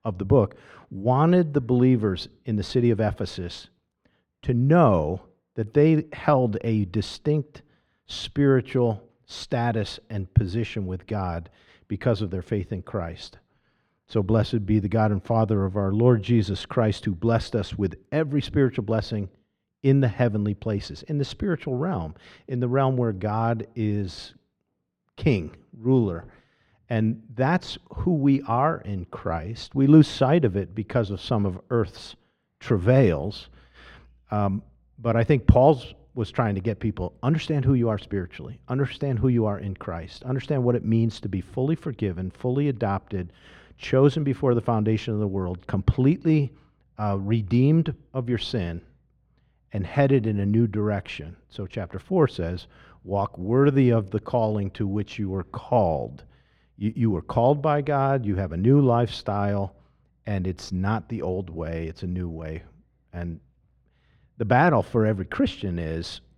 of the book, wanted the believers in the city of Ephesus to know that they held a distinct spiritual status and position with God because of their faith in Christ. So blessed be the God and Father of our Lord Jesus Christ who blessed us with every spiritual blessing in the heavenly places, in the spiritual realm, in the realm where God is. King, ruler, and that's who we are in Christ. We lose sight of it because of some of Earth's travails, um, but I think Paul was trying to get people understand who you are spiritually. Understand who you are in Christ. Understand what it means to be fully forgiven, fully adopted, chosen before the foundation of the world, completely uh, redeemed of your sin. And headed in a new direction. So, chapter four says, Walk worthy of the calling to which you were called. You, you were called by God. You have a new lifestyle, and it's not the old way, it's a new way. And the battle for every Christian is